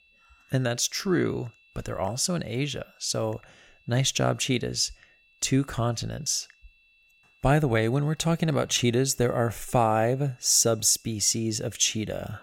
And that's true, but they're also in Asia. So, nice job, cheetahs. Two continents. By the way, when we're talking about cheetahs, there are five subspecies of cheetah.